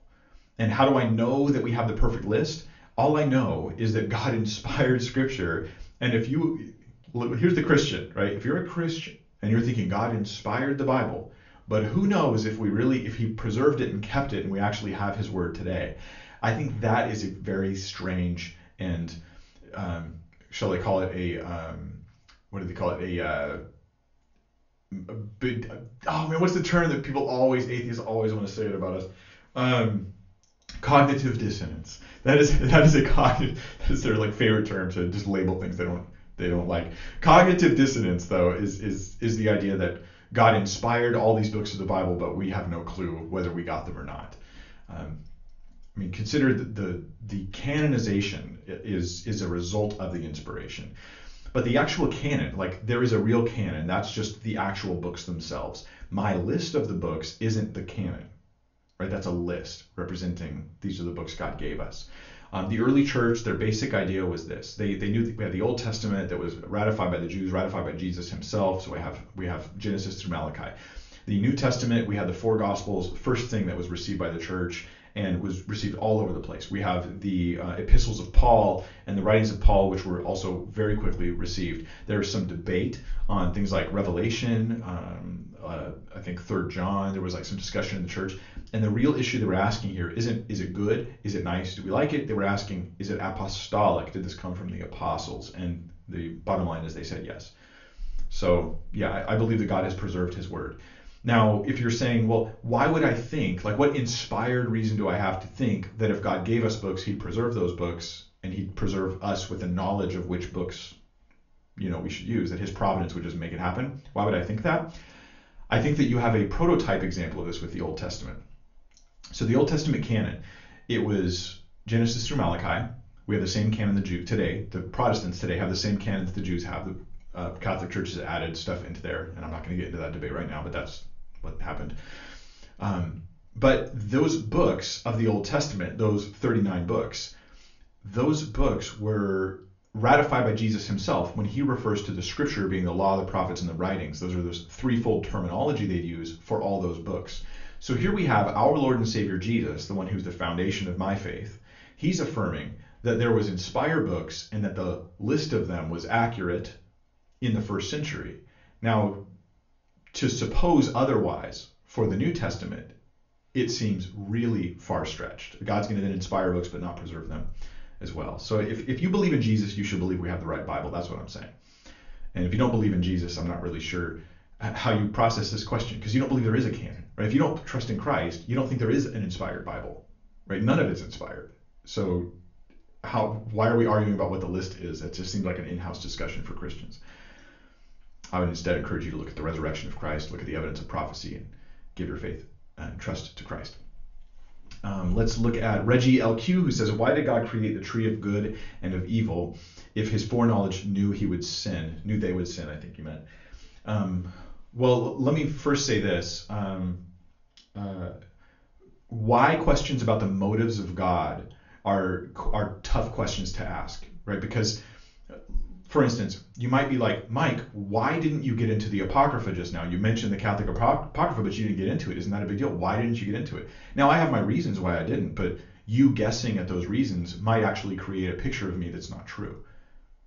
And how do I know that we have the perfect list? All I know is that God inspired scripture. And if you look, here's the Christian, right? If you're a Christian and you're thinking God inspired the Bible but who knows if we really if he preserved it and kept it and we actually have his word today i think that is a very strange and um shall i call it a um what do they call it a uh oh man what's the term that people always atheists always want to say it about us um cognitive dissonance that is that is a cogni- that is their like favorite term to just label things they don't they don't like cognitive dissonance, though. Is is is the idea that God inspired all these books of the Bible, but we have no clue whether we got them or not. Um, I mean, consider the, the the canonization is is a result of the inspiration, but the actual canon, like there is a real canon. That's just the actual books themselves. My list of the books isn't the canon. Right, that's a list representing these are the books god gave us um, the early church their basic idea was this they, they knew that we had the old testament that was ratified by the jews ratified by jesus himself so we have, we have genesis through malachi the New Testament. We had the four Gospels, first thing that was received by the church and was received all over the place. We have the uh, epistles of Paul and the writings of Paul, which were also very quickly received. There is some debate on things like Revelation. Um, uh, I think Third John. There was like some discussion in the church. And the real issue they were asking here isn't is it good? Is it nice? Do we like it? They were asking is it apostolic? Did this come from the apostles? And the bottom line is they said yes. So yeah, I, I believe that God has preserved His Word. Now, if you're saying, well, why would I think, like, what inspired reason do I have to think that if God gave us books, he'd preserve those books and he'd preserve us with a knowledge of which books, you know, we should use, that his providence would just make it happen? Why would I think that? I think that you have a prototype example of this with the Old Testament. So, the Old Testament canon, it was Genesis through Malachi. We have the same canon the Jews today, the Protestants today have the same canon that the Jews have. The uh, Catholic Church has added stuff into there, and I'm not going to get into that debate right now, but that's. What happened, um, but those books of the Old Testament, those thirty-nine books, those books were ratified by Jesus Himself when He refers to the Scripture being the Law, the Prophets, and the Writings. Those are those threefold terminology they'd use for all those books. So here we have our Lord and Savior Jesus, the one who's the foundation of my faith. He's affirming that there was inspired books and that the list of them was accurate in the first century. Now. To suppose otherwise for the New Testament, it seems really far stretched. God's gonna then inspire books but not preserve them as well. So if, if you believe in Jesus, you should believe we have the right Bible. That's what I'm saying. And if you don't believe in Jesus, I'm not really sure how you process this question, because you don't believe there is a canon. Right? If you don't trust in Christ, you don't think there is an inspired Bible, right? None of it's inspired. So how why are we arguing about what the list is? It just seems like an in-house discussion for Christians. I would instead encourage you to look at the resurrection of Christ, look at the evidence of prophecy, and give your faith and trust to Christ. Um, let's look at Reggie LQ, who says, "Why did God create the tree of good and of evil if His foreknowledge knew He would sin, knew they would sin?" I think you meant. Um, well, let me first say this: um, uh, Why questions about the motives of God are are tough questions to ask, right? Because. For instance, you might be like, "Mike, why didn't you get into the apocrypha just now? You mentioned the Catholic Apoc- apocrypha, but you didn't get into it. Isn't that a big deal? Why didn't you get into it?" Now, I have my reasons why I didn't, but you guessing at those reasons might actually create a picture of me that's not true.